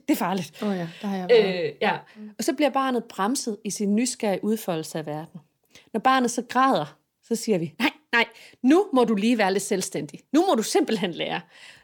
det er farligt oh, ja, der har jeg øh, ja og så bliver barnet bremset i sin nysgerrige udførelse af verden når barnet så græder, så siger vi nej, Nej, nu må du lige være lidt selvstændig. Nu må du simpelthen lære.